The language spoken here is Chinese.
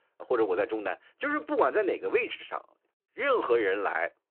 或者我在中单，就是不管在哪个位置上，任何人来